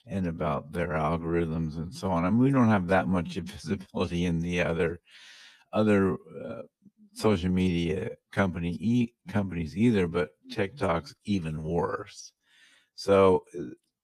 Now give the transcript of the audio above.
and about their algorithms and so on. I and mean, we don't have that much visibility in the other, other uh, social media company e- companies either. But TikTok's even worse. So